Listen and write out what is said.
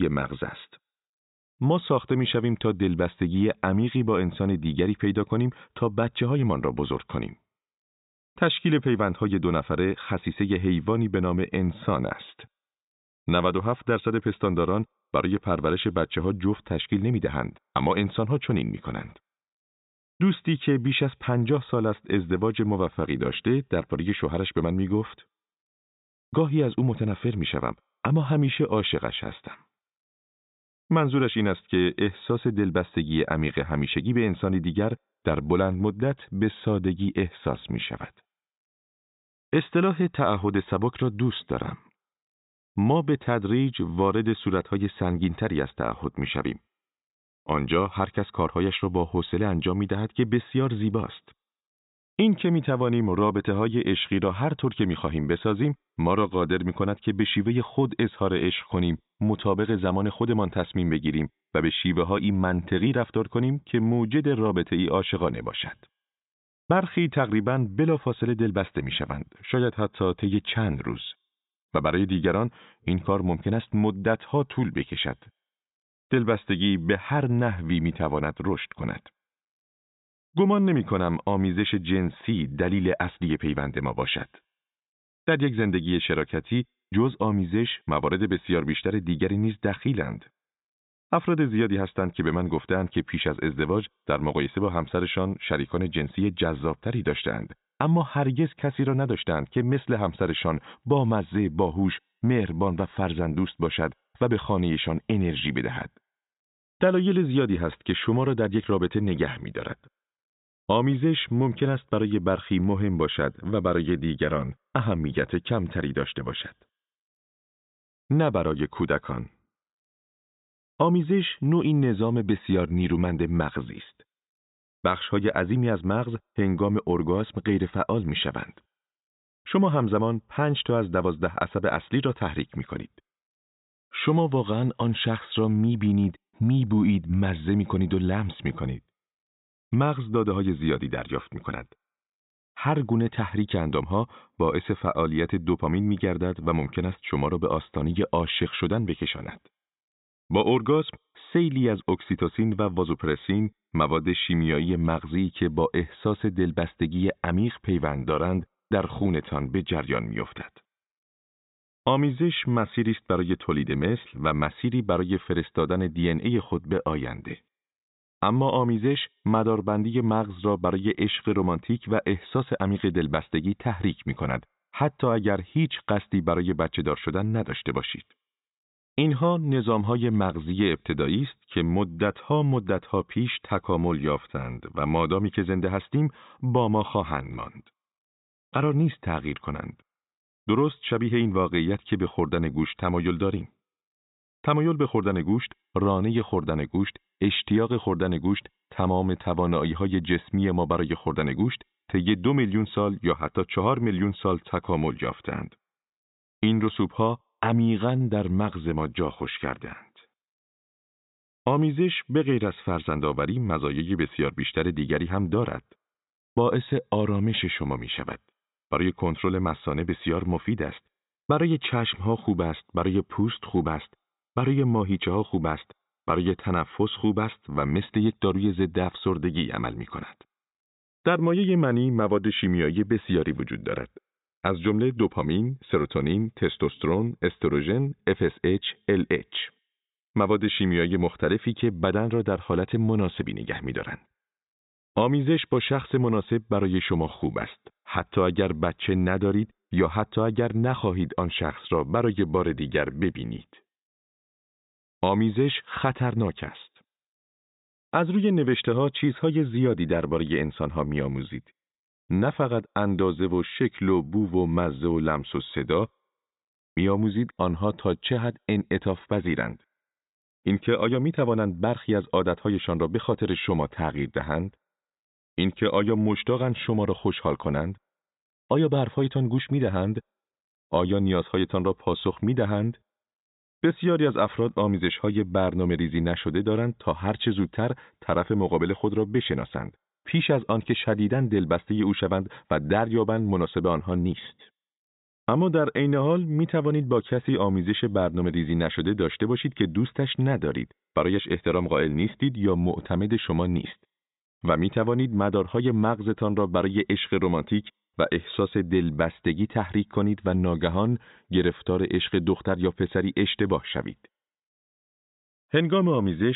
مغز است. ما ساخته می‌شویم تا دلبستگی عمیقی با انسان دیگری پیدا کنیم تا بچه های من را بزرگ کنیم. تشکیل پیوندهای دو نفره خصیصه حیوانی به نام انسان است. 97 درصد پستانداران برای پرورش بچه ها جفت تشکیل نمی دهند، اما انسان ها چنین می کنند. دوستی که بیش از پنجاه سال است ازدواج موفقی داشته در پاری شوهرش به من می گفت گاهی از او متنفر می شوم، اما همیشه عاشقش هستم. منظورش این است که احساس دلبستگی عمیق همیشگی به انسان دیگر در بلند مدت به سادگی احساس می شود. اصطلاح تعهد سبک را دوست دارم. ما به تدریج وارد صورتهای سنگینتری از تعهد می شبیم. آنجا هر کس کارهایش را با حوصله انجام می دهد که بسیار زیباست. این که می توانیم رابطه های عشقی را هر طور که می خواهیم بسازیم، ما را قادر می کند که به شیوه خود اظهار عشق کنیم، مطابق زمان خودمان تصمیم بگیریم و به شیوه های منطقی رفتار کنیم که موجد رابطه ای عاشقانه باشد. برخی تقریباً بلافاصله دلبسته می شوند. شاید حتی طی چند روز. و برای دیگران این کار ممکن است مدتها طول بکشد دلبستگی به هر نحوی میتواند رشد کند گمان نمی کنم آمیزش جنسی دلیل اصلی پیوند ما باشد در یک زندگی شراکتی جز آمیزش موارد بسیار بیشتر دیگری نیز دخیلند افراد زیادی هستند که به من گفتند که پیش از ازدواج در مقایسه با همسرشان شریکان جنسی جذابتری داشتند. اما هرگز کسی را نداشتند که مثل همسرشان با مزه باهوش مهربان و فرزند دوست باشد و به خانهشان انرژی بدهد. دلایل زیادی هست که شما را در یک رابطه نگه می دارد. آمیزش ممکن است برای برخی مهم باشد و برای دیگران اهمیت کمتری داشته باشد. نه برای کودکان آمیزش نوعی نظام بسیار نیرومند مغزی است بخش های عظیمی از مغز هنگام ارگاسم غیر فعال می شوند. شما همزمان پنج تا از دوازده عصب اصلی را تحریک می کنید. شما واقعا آن شخص را می بینید، می مزه می کنید و لمس می کنید. مغز داده های زیادی دریافت می کند. هر گونه تحریک اندام ها باعث فعالیت دوپامین می گردد و ممکن است شما را به آستانی عاشق شدن بکشاند. با اورگاسم سیلی از اکسیتوسین و وازوپرسین مواد شیمیایی مغزی که با احساس دلبستگی عمیق پیوند دارند در خونتان به جریان میافتد. آمیزش مسیری است برای تولید مثل و مسیری برای فرستادن DNA خود به آینده. اما آمیزش مداربندی مغز را برای عشق رمانتیک و احساس عمیق دلبستگی تحریک می کند حتی اگر هیچ قصدی برای بچه دار شدن نداشته باشید. اینها نظامهای مغزی ابتدایی است که مدتها مدتها پیش تکامل یافتند و مادامی که زنده هستیم با ما خواهند ماند قرار نیست تغییر کنند درست شبیه این واقعیت که به خوردن گوشت تمایل داریم تمایل به خوردن گوشت رانه خوردن گوشت اشتیاق خوردن گوشت تمام های جسمی ما برای خوردن گوشت طی دو میلیون سال یا حتی چهار میلیون سال تکامل یافتند. این رسوبها عمیقا در مغز ما جا خوش کردند. آمیزش به غیر از فرزندآوری مزایای بسیار بیشتر دیگری هم دارد. باعث آرامش شما می شود. برای کنترل مسانه بسیار مفید است. برای چشم ها خوب است، برای پوست خوب است، برای ماهیچه ها خوب است، برای تنفس خوب است و مثل یک داروی ضد افسردگی عمل می کند. در مایه منی مواد شیمیایی بسیاری وجود دارد از جمله دوپامین، سروتونین، تستوسترون، استروژن، FSH، LH. مواد شیمیایی مختلفی که بدن را در حالت مناسبی نگه می‌دارند. آمیزش با شخص مناسب برای شما خوب است. حتی اگر بچه ندارید یا حتی اگر نخواهید آن شخص را برای بار دیگر ببینید. آمیزش خطرناک است. از روی نوشته ها چیزهای زیادی درباره انسان ها می نه فقط اندازه و شکل و بو و مزه و لمس و صدا میآموزید آنها تا چه حد انعطاف پذیرند اینکه آیا می توانند برخی از عادت را به خاطر شما تغییر دهند اینکه آیا مشتاقند شما را خوشحال کنند آیا برفهایتان گوش می دهند آیا نیازهایتان را پاسخ می دهند بسیاری از افراد آمیزش های برنامه ریزی نشده دارند تا هرچه زودتر طرف مقابل خود را بشناسند پیش از آن که شدیداً دلبسته او شوند و دریابند مناسب آنها نیست. اما در عین حال می توانید با کسی آمیزش برنامه ریزی نشده داشته باشید که دوستش ندارید، برایش احترام قائل نیستید یا معتمد شما نیست و می توانید مدارهای مغزتان را برای عشق رمانتیک و احساس دلبستگی تحریک کنید و ناگهان گرفتار عشق دختر یا پسری اشتباه شوید. هنگام